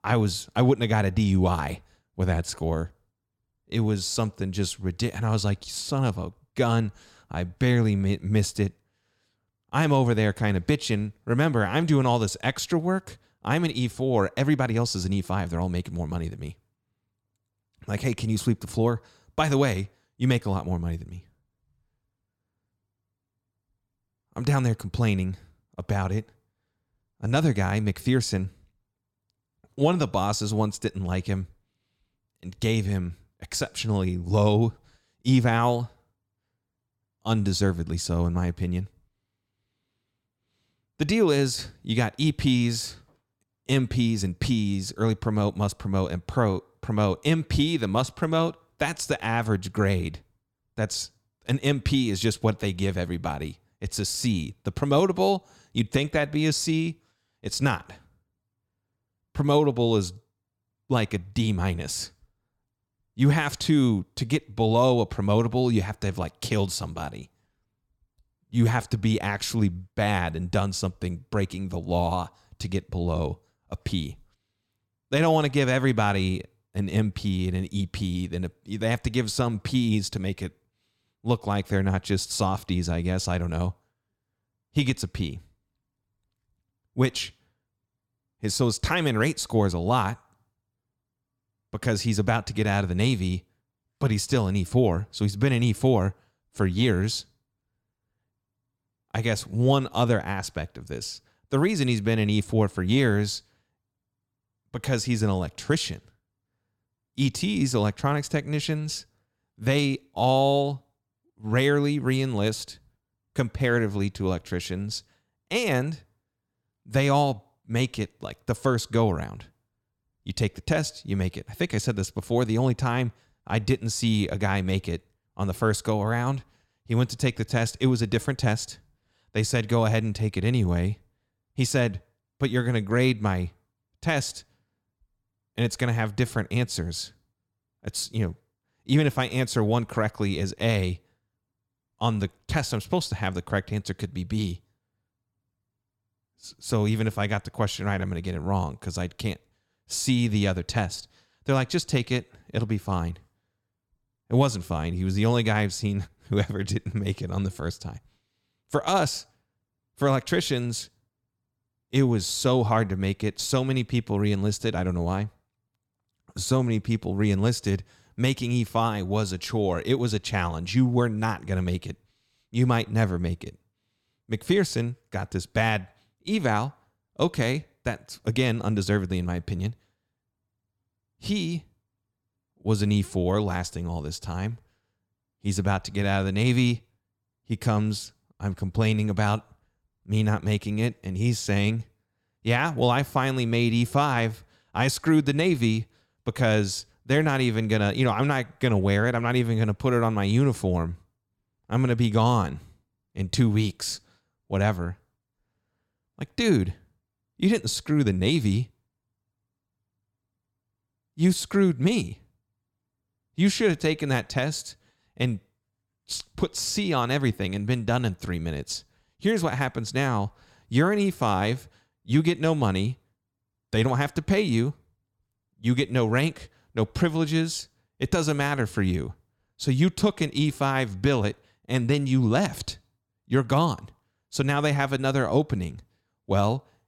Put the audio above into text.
I was, I wouldn't have got a DUI with that score. It was something just ridiculous. And I was like, "Son of a gun! I barely missed it." I'm over there kind of bitching. Remember, I'm doing all this extra work. I'm an E4. Everybody else is an E5. They're all making more money than me. Like, hey, can you sweep the floor? By the way, you make a lot more money than me. I'm down there complaining about it. Another guy, McPherson, one of the bosses once didn't like him and gave him exceptionally low eval. Undeservedly so, in my opinion. The deal is you got EPs, MPs, and Ps, early promote, must promote, and pro promote. MP, the must promote, that's the average grade. That's an MP is just what they give everybody it's a c the promotable you'd think that'd be a c it's not promotable is like a d minus you have to to get below a promotable you have to have like killed somebody you have to be actually bad and done something breaking the law to get below a p they don't want to give everybody an mp and an ep then they have to give some ps to make it Look like they're not just softies, I guess. I don't know. He gets a P, which is so his time and rate scores a lot because he's about to get out of the Navy, but he's still an E4. So he's been an E4 for years. I guess one other aspect of this the reason he's been an E4 for years because he's an electrician. ETs, electronics technicians, they all rarely re-enlist comparatively to electricians and they all make it like the first go around you take the test you make it i think i said this before the only time i didn't see a guy make it on the first go around he went to take the test it was a different test they said go ahead and take it anyway he said but you're going to grade my test and it's going to have different answers it's you know even if i answer one correctly as a on the test, I'm supposed to have the correct answer, could be B. So, even if I got the question right, I'm going to get it wrong because I can't see the other test. They're like, just take it, it'll be fine. It wasn't fine. He was the only guy I've seen who ever didn't make it on the first time. For us, for electricians, it was so hard to make it. So many people re enlisted. I don't know why. So many people re enlisted. Making E5 was a chore. It was a challenge. You were not going to make it. You might never make it. McPherson got this bad eval. Okay, that's again undeservedly, in my opinion. He was an E4 lasting all this time. He's about to get out of the Navy. He comes. I'm complaining about me not making it. And he's saying, Yeah, well, I finally made E5. I screwed the Navy because. They're not even gonna, you know, I'm not gonna wear it. I'm not even gonna put it on my uniform. I'm gonna be gone in two weeks, whatever. Like, dude, you didn't screw the Navy. You screwed me. You should have taken that test and put C on everything and been done in three minutes. Here's what happens now you're an E5, you get no money, they don't have to pay you, you get no rank no privileges it doesn't matter for you so you took an e5 billet and then you left you're gone so now they have another opening well